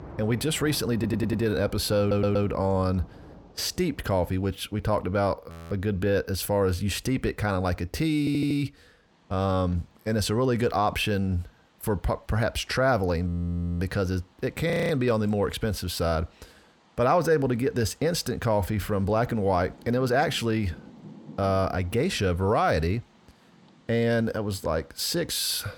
and we just recently did an episode on steeped coffee which we talked about a good bit as far as you steep it kind of like a tea um, and it's a really good option for p- perhaps traveling because it can be on the more expensive side but I was able to get this instant coffee from Black and White, and it was actually uh, a Geisha variety, and it was like six